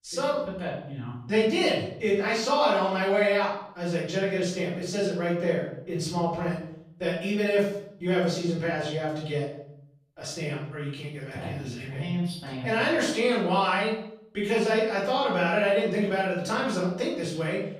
I know. They so put that. You know, they did. It, I saw it on my way out. I was like, Jenna get a stamp. It says it right there in small print that even if you have a season pass, you have to get a stamp or you can't get back Gotta in keep the same your day. hand stamp. And I understand why because I, I thought about it. I didn't think about it at the time cuz I don't think this way,